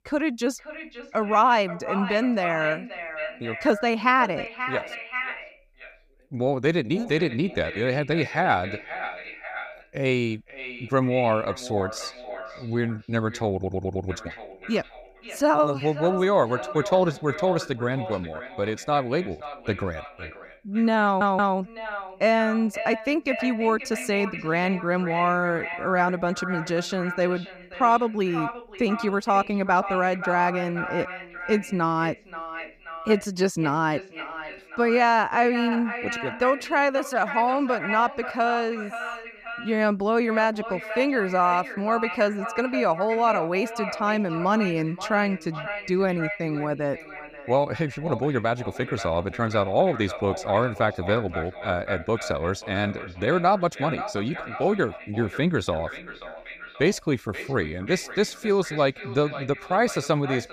could have just arrived and been there because they had it. Yes. Well, they didn't need they didn't need that. They had they had a grimoire of sorts. We're never told which one. Yep. Yeah. So, what we are, we're we're told, we're told it's the grand grimoire, but it's not labeled the grand grimoire. No. And I think if you were to say the grand grimoire around a bunch of magicians, they would probably think you were talking about the red dragon. It's not, it's just not. But yeah, I mean, don't try this at home, but not because. You're going to blow your magical fingers off more because it's gonna be a whole lot of wasted time and money in trying to do anything with it. Well, if you want to blow your magical fingers off, it turns out all of these books are in fact available uh, at booksellers, and they're not much money, so you can blow your, your fingers off basically for free and this this feels like the the price of some of these